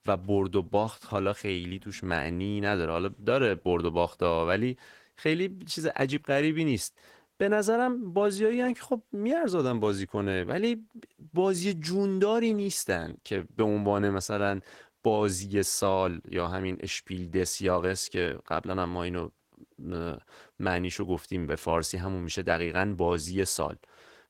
و برد و باخت حالا خیلی توش معنی نداره حالا داره برد و باخت ها ولی خیلی چیز عجیب غریبی نیست به نظرم بازیایی که که خب میرزادن بازی کنه ولی بازی جونداری نیستن که به عنوان مثلا بازی سال یا همین اشپیل دس که قبلا هم ما اینو معنیشو گفتیم به فارسی همون میشه دقیقا بازی سال